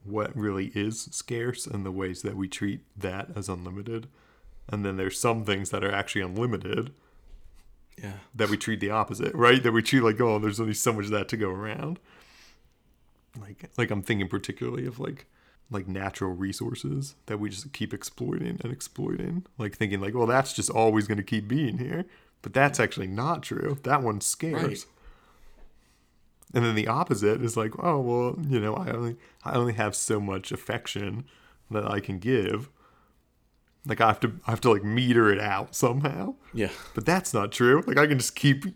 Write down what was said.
what really is scarce and the ways that we treat that as unlimited and then there's some things that are actually unlimited yeah that we treat the opposite right that we treat like oh there's only so much of that to go around like like I'm thinking particularly of like like natural resources that we just keep exploiting and exploiting like thinking like well, that's just always gonna keep being here, but that's actually not true that one's scares right. and then the opposite is like, oh well you know i only I only have so much affection that I can give like i have to I have to like meter it out somehow, yeah, but that's not true like I can just keep